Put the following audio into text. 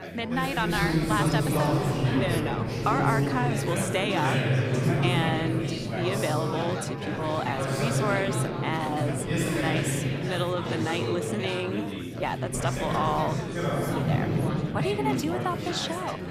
midnight on our last episode no no no our archives will stay up and be available to people as a resource as some nice middle of the night listening. Yeah, that stuff will all be there. What are you going to do without this show?